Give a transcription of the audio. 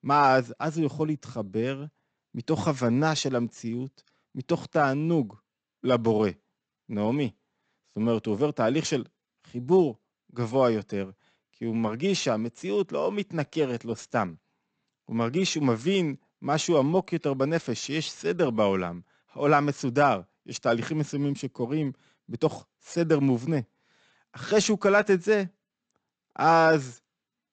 מה אז? אז הוא יכול להתחבר מתוך הבנה של המציאות, מתוך תענוג לבורא. נעמי. זאת אומרת, הוא עובר תהליך של חיבור גבוה יותר, כי הוא מרגיש שהמציאות לא מתנכרת לו סתם. הוא מרגיש, הוא מבין משהו עמוק יותר בנפש, שיש סדר בעולם. העולם מסודר, יש תהליכים מסוימים שקורים בתוך סדר מובנה. אחרי שהוא קלט את זה, אז